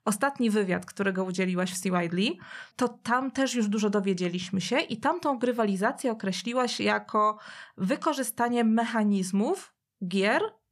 ostatni wywiad, którego udzieliłaś w Sea Widley, to tam też już dużo dowiedzieliśmy się, i tamtą grywalizację określiłaś jako wykorzystanie mechanizmów gier